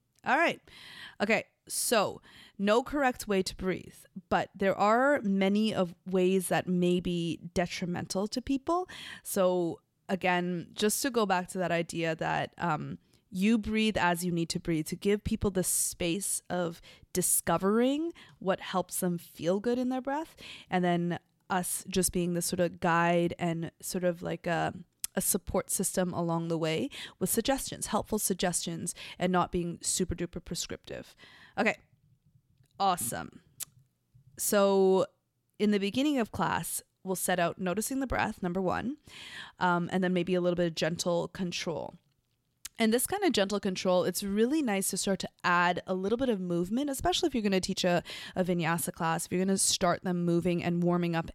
All right. Okay. So, no correct way to breathe, but there are many of ways that may be detrimental to people. So, Again, just to go back to that idea that um, you breathe as you need to breathe to give people the space of discovering what helps them feel good in their breath. And then us just being the sort of guide and sort of like a, a support system along the way with suggestions, helpful suggestions, and not being super duper prescriptive. Okay, awesome. So in the beginning of class, will set out noticing the breath. Number one, um, and then maybe a little bit of gentle control. And this kind of gentle control—it's really nice to start to add a little bit of movement, especially if you're going to teach a, a vinyasa class. If you're going to start them moving and warming up